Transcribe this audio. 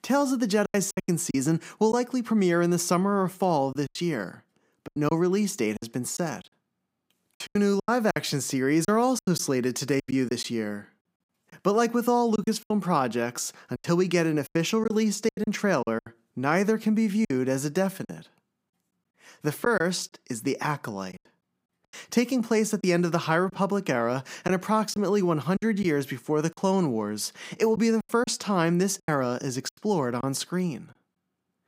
tales of the jedi's second season will likely premiere in the summer or fall of this year but no release date has been set two new live action series are also slated to debut this year but like with all lucasfilm projects until we get an official release date and trailer neither can be viewed as a definite the first is the acolyte Taking place at the end of the High Republic era and approximately 100 years before the Clone Wars, it will be the first time this era is explored on screen.